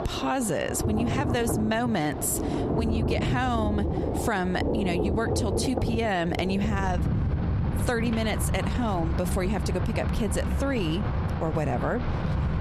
pauses, when you have those moments when you get home from, you know, you work till 2 p.m. and you have 30 minutes at home before you have to go pick up kids at three or whatever,